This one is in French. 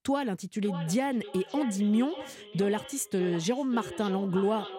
toile intitulée Diane et Andymion de l'artiste Jérôme Martin Langlois,